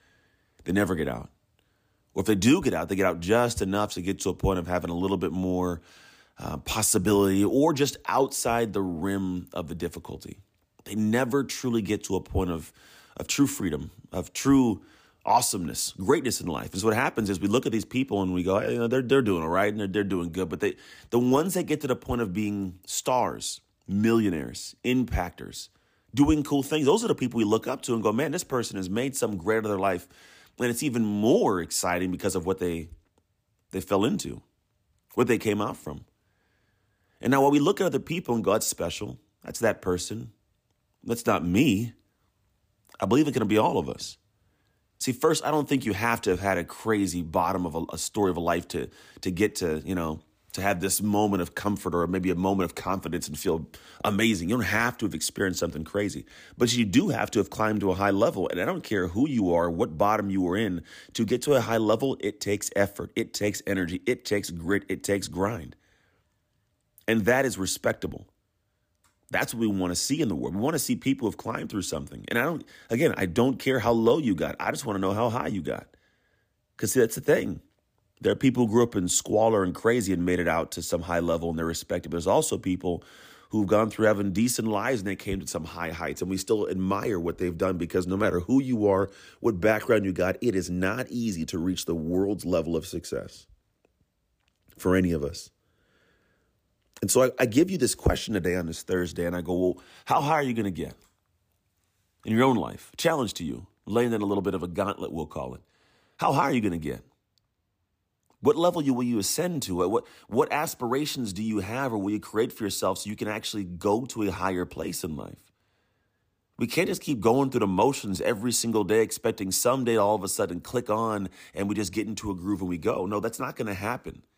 They never get out. Or if they do get out, they get out just enough to get to a point of having a little bit more uh, possibility or just outside the rim of the difficulty. They never truly get to a point of of true freedom, of true. Awesomeness, greatness in life It's so what happens is we look at these people and we go, hey, you know, they're, they're doing all right, and they're doing good, but they, the ones that get to the point of being stars, millionaires, impactors, doing cool things, those are the people we look up to and go, "Man, this person has made something great of their life, and it's even more exciting because of what they, they fell into, what they came out from. And now when we look at other people and go, God's special, that's that person, that's not me. I believe its can to be all of us. See, first, I don't think you have to have had a crazy bottom of a, a story of a life to, to get to, you know, to have this moment of comfort or maybe a moment of confidence and feel amazing. You don't have to have experienced something crazy. But you do have to have climbed to a high level. And I don't care who you are, what bottom you were in, to get to a high level, it takes effort, it takes energy, it takes grit, it takes grind. And that is respectable. That's what we want to see in the world. We want to see people who've climbed through something. And I don't, again, I don't care how low you got. I just want to know how high you got. Cause see, that's the thing. There are people who grew up in squalor and crazy and made it out to some high level and they're respected. But there's also people who've gone through having decent lives and they came to some high heights. And we still admire what they've done because no matter who you are, what background you got, it is not easy to reach the world's level of success for any of us and so I, I give you this question today on this thursday and i go well how high are you going to get in your own life a challenge to you laying in a little bit of a gauntlet we'll call it how high are you going to get what level will you ascend to what, what aspirations do you have or will you create for yourself so you can actually go to a higher place in life we can't just keep going through the motions every single day expecting someday all of a sudden click on and we just get into a groove and we go no that's not going to happen